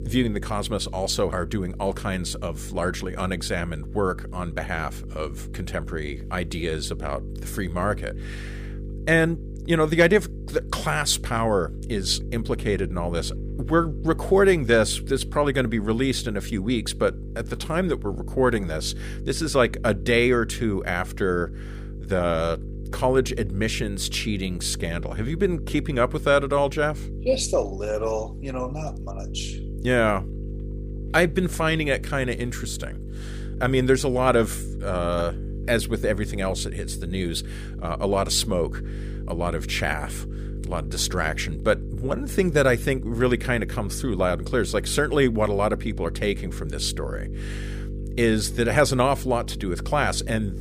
viewing the cosmos also are doing all kinds of largely unexamined work on behalf of contemporary ideas about the free market. And, you know, the idea of the class power is implicated in all this. We're recording this. This is probably going to be released in a few weeks, but at the time that we're recording this, this is like a day or two after the college admissions cheating scandal. Have you been keeping up with that at all, Jeff? Just a little, you know, not much. Yeah, I've been finding it kind of interesting. I mean, there's a lot of, uh, as with everything else that hits the news, uh, a lot of smoke, a lot of chaff, a lot of distraction. But one thing that I think really kind of comes through loud and clear is like, certainly, what a lot of people are taking from this story is that it has an awful lot to do with class and